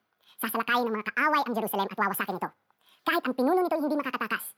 Sasalakay ng mga kaaway ang Jerusalem at wawasakin ito. Kahit ang pinuno nito hindi makakatakas,